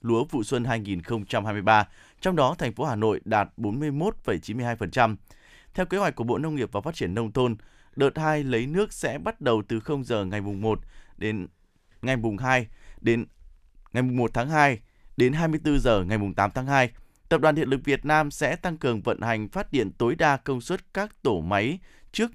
lúa vụ xuân 2023, trong đó thành phố Hà Nội đạt 41,92%. Theo kế hoạch của Bộ Nông nghiệp và Phát triển Nông thôn, đợt 2 lấy nước sẽ bắt đầu từ 0 giờ ngày mùng 1 đến ngày mùng 2 đến ngày mùng 1 tháng 2 đến 24 giờ ngày mùng 8 tháng 2. Tập đoàn Điện lực Việt Nam sẽ tăng cường vận hành phát điện tối đa công suất các tổ máy